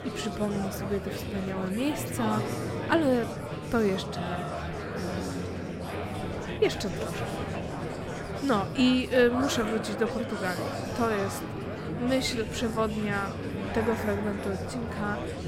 i przypomnę sobie te wspaniałe miejsca, ale to jeszcze jeszcze troszkę może. No i muszę wrócić do Portugalii. To jest... Myśl przewodnia tego fragmentu odcinka,